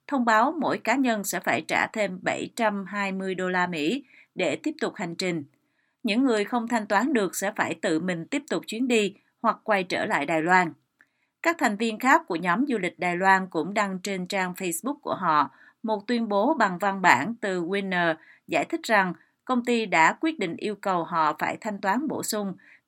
thông báo mỗi cá nhân sẽ phải trả thêm 720 đô la Mỹ để tiếp tục hành trình. Những người không thanh toán được sẽ phải tự mình tiếp tục chuyến đi hoặc quay trở lại Đài Loan. Các thành viên khác của nhóm du lịch Đài Loan cũng đăng trên trang Facebook của họ một tuyên bố bằng văn bản từ Winner giải thích rằng công ty đã quyết định yêu cầu họ phải thanh toán bổ sung